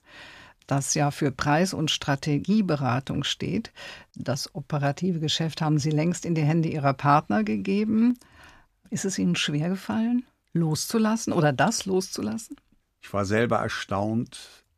das ja für Preis- und Strategieberatung steht. Das operative Geschäft haben Sie längst in die Hände Ihrer Partner gegeben. Ist es Ihnen schwer gefallen, loszulassen oder das loszulassen? Ich war selber erstaunt,